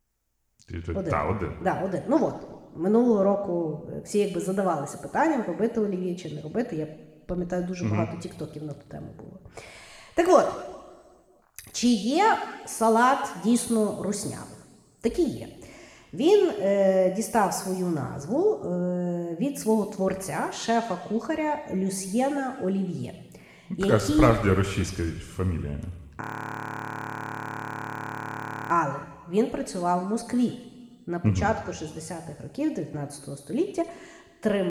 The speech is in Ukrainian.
Да, один. Да, один. Ну, от, минулого року всі якби, задавалися питанням: робити олів'є чи не робити. Я пам'ятаю, дуже mm-hmm. багато тіктоків на ту тему було. Так от. Чи є салат дійсно руснявий? Такий є. Він е, дістав свою назву е, від свого творця, шефа кухаря Люсьєна Олів'є. Так, який... справжня російська фамілія? Але він працював в Москві на початку 60-х років, 19-го століття,